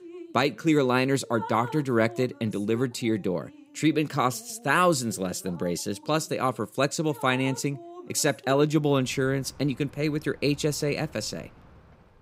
bite clear aligners are doctor directed and delivered to your door treatment costs thousands less than braces plus they offer flexible financing accept eligible insurance and you can pay with your hsa fsa